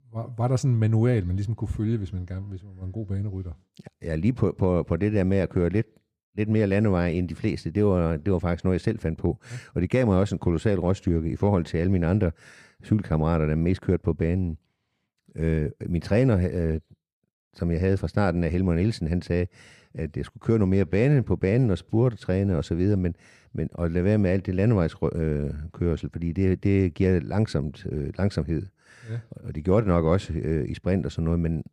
var, var der sådan en manual, man ligesom kunne følge, hvis man, gerne, hvis man var en god banerytter? Ja, lige på, på, på det der med at køre lidt, lidt mere landevej end de fleste. Det var det var faktisk noget jeg selv fandt på, ja. og det gav mig også en kolossal råstyrke i forhold til alle mine andre cykelkammerater, der mest kørt på banen. Øh, min træner, øh, som jeg havde fra starten af, Helmer Nielsen, han sagde, at jeg skulle køre noget mere banen på banen og spurte træne og så videre, men men og være med alt det landevejskørsel, øh, fordi det det giver langsomt øh, langsomhed. Ja. og det gjorde det nok også øh, i sprint og sådan noget men